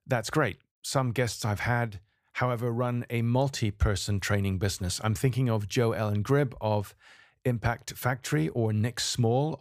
That's great. Some guests I've had, however, run a multi person training business. I'm thinking of Joe Ellen Gribb of Impact Factory, or Nick Small